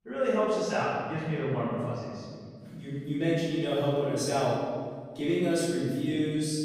it really helps us out. It gives me the warm and fuzzies. You you mentioned you know helping us out, giving us reviews